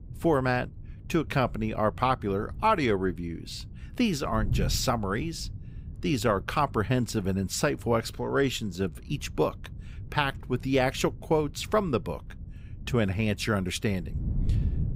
format to accompany our popular audio reviews. These aren't just summaries these are comprehensive and insightful explorations of each book packed with the actual quotes from the book to enhance your understanding